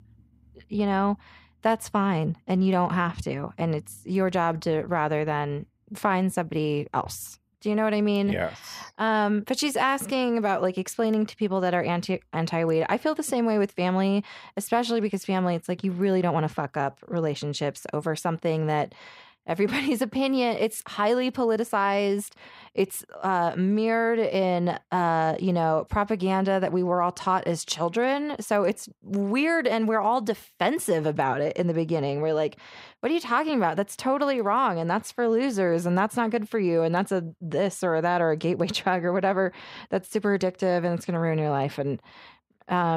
you know that's fine, and you don't have to, and it's your job to rather than find somebody else. Do you know what I mean? Yes. um, but she's asking about like explaining to people that are anti anti weed I feel the same way with family, especially because family it's like you really don't want to fuck up relationships over something that. Everybody's opinion, it's highly politicized. It's uh, mirrored in, uh, you know, propaganda that we were all taught as children. So it's weird and we're all defensive about it in the beginning. We're like, what are you talking about? That's totally wrong and that's for losers and that's not good for you. And that's a this or a that or a gateway drug or whatever. That's super addictive and it's going to ruin your life. And,